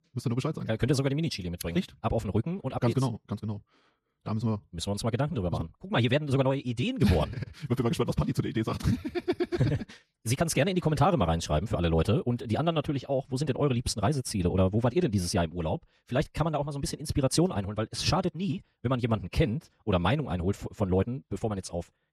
Müsst ihr nur Bescheid sagen. Ja, könnt ihr sogar die Mini-Chili mitbringen. Richtig. Ab auf den Rücken und ab. Ganz geht's. genau, ganz genau. Da müssen wir, müssen wir uns mal Gedanken drüber machen. Wir- Guck mal, hier werden sogar neue Ideen geboren. ich bin mal gespannt, was Pandi zu der Idee sagt. Sie kann es gerne in die Kommentare mal reinschreiben für alle Leute. Und die anderen natürlich auch. Wo sind denn eure liebsten Reiseziele? Oder wo wart ihr denn dieses Jahr im Urlaub? Vielleicht kann man da auch mal so ein bisschen Inspiration einholen, weil es schadet nie, wenn man jemanden kennt oder Meinung einholt von Leuten, bevor man jetzt auf,